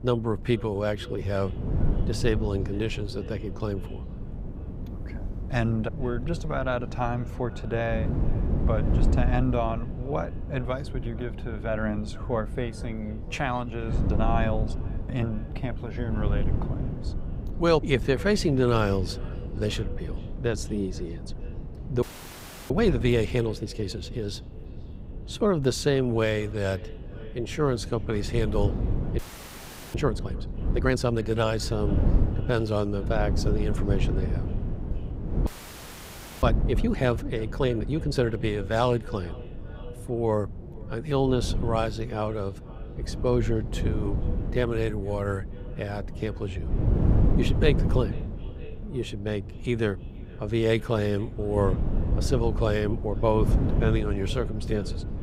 number of people who actually have disabling conditions that they could claim for. Okay. And we're just about out of time for today. But just to end on, what advice would you give to veterans who are facing challenges, denials in Camp Lejeune related claims? Well, if they're facing denials, they should appeal. That's the easy answer. The way the VA handles these cases is sort of the same way that insurance companies handle insurance claims they grant some, they deny some, depends on the facts and the information they have. But if you have a claim that you consider to be a valid claim for an illness arising out of exposure to contaminated water at Camp Lejeune, you should make the claim. You should make either a VA claim or a civil claim or both, depending on your circumstances.